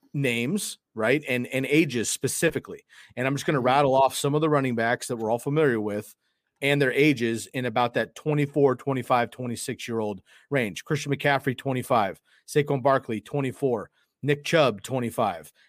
Names, right? And and ages specifically. And I'm just gonna rattle off some of the running backs that we're all familiar with and their ages in about that 24, 25, 26-year-old range. Christian McCaffrey, 25, Saquon Barkley, 24, Nick Chubb,